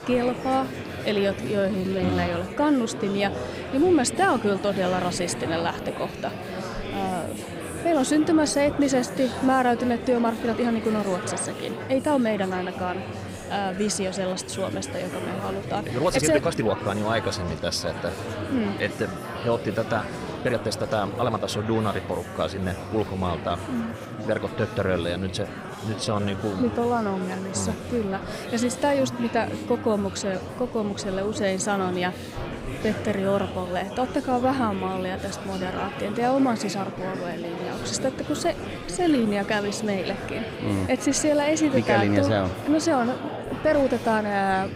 kelpaa, eli jo- joihin meillä ei mm. ole kannustimia, niin mun mielestä tämä on kyllä todella rasistinen lähtökohta. Meillä on syntymässä etnisesti määräytyneet työmarkkinat ihan niin kuin on Ruotsissakin. Ei tämä ole meidän ainakaan visio sellaista Suomesta, joka me halutaan. Eli Ruotsi siirtyi luokkaan se... kastiluokkaan jo aikaisemmin tässä, että, mm. että, he otti tätä periaatteessa tätä alemman tason duunariporukkaa sinne ulkomaalta mm. ja nyt se, nyt se... on niin kuin... Nyt ollaan ongelmissa, mm. kyllä. Ja siis tämä just mitä kokoomukselle, kokoomukselle usein sanon ja Petteri Orpolle, että ottakaa vähän mallia tästä moderaattien ja oman sisarpuolueen linjauksista, että kun se, se linja kävisi meillekin. Mm. Siis siellä esitetään, Mikä linja tu- se on? No se on, peruutetaan,